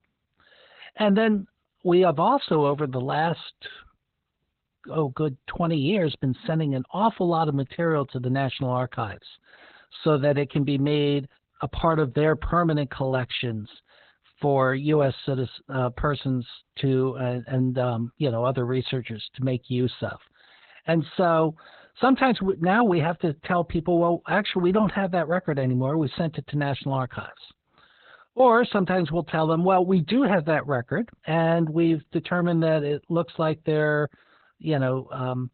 And then we have also, over the last, oh, good 20 years, been sending an awful lot of material to the National Archives so that it can be made a part of their permanent collections. For U.S. citizens, uh, persons to uh, and um, you know other researchers to make use of, and so sometimes we, now we have to tell people, well, actually we don't have that record anymore. We sent it to National Archives, or sometimes we'll tell them, well, we do have that record, and we've determined that it looks like there, you know, um,